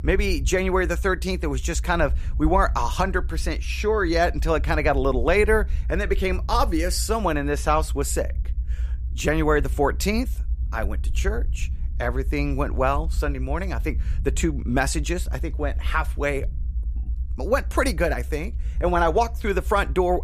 Maybe January the 13th, it was just kind of, we weren't 100% sure yet until it kind of got a little later. And then it became obvious someone in this house was sick. January the 14th, I went to church. Everything went well Sunday morning. I think the two messages I think went halfway went pretty good, I think. And when I walked through the front door